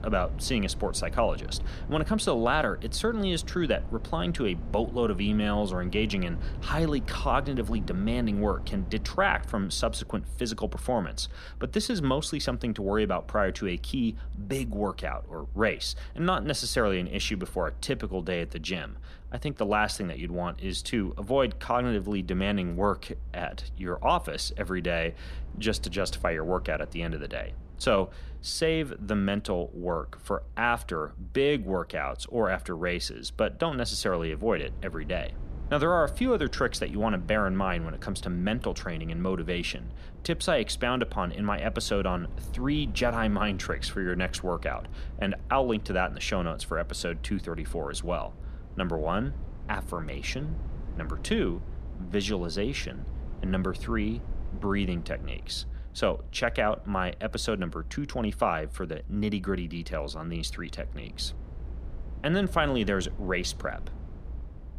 about seeing a sports psychologist. And when it comes to the latter, it certainly is true that replying to a boatload of emails or engaging in highly cognitively demanding work can detract from subsequent physical performance. But this is mostly something to worry about prior to a key big workout or race, and not necessarily an issue before. For a typical day at the gym, I think the last thing that you'd want is to avoid cognitively demanding work at your office every day just to justify your workout at the end of the day. So save the mental work for after big workouts or after races, but don't necessarily avoid it every day. Now, there are a few other tricks that you want to bear in mind when it comes to mental training and motivation. Tips I expound upon in my episode on three Jedi mind tricks for your next workout, and I'll link to that in the show notes for episode 234 as well. Number one, affirmation. Number two, visualization. And number three, breathing techniques. So check out my episode number 225 for the nitty gritty details on these three techniques. And then finally, there's race prep.